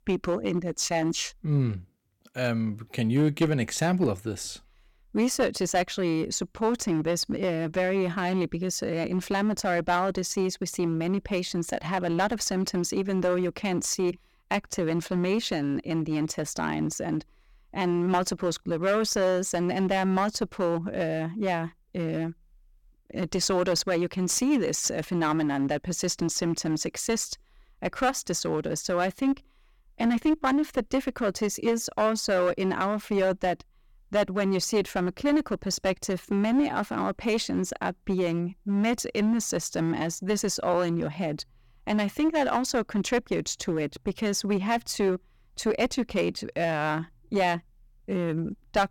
people in that sense. Mm. Um, can you give an example of this? Research is actually supporting this uh, very highly because uh, inflammatory bowel disease. We see many patients that have a lot of symptoms, even though you can't see active inflammation in the intestines and and multiple sclerosis and, and there are multiple uh, yeah uh, uh, disorders where you can see this uh, phenomenon that persistent symptoms exist across disorders. So I think, and I think one of the difficulties is also in our field that. That when you see it from a clinical perspective, many of our patients are being met in the system as this is all in your head, and I think that also contributes to it because we have to to educate, uh, yeah, um,